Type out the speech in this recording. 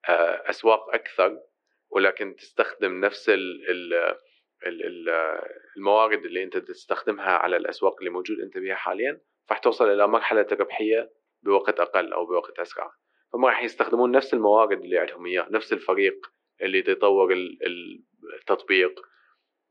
اسواق اكثر ولكن تستخدم نفس ال, ال- الموارد اللي انت تستخدمها على الاسواق اللي موجود انت بها حاليا راح توصل الى مرحله ربحيه بوقت اقل او بوقت اسرع فما راح يستخدمون نفس الموارد اللي عندهم إياه نفس الفريق اللي يطور التطبيق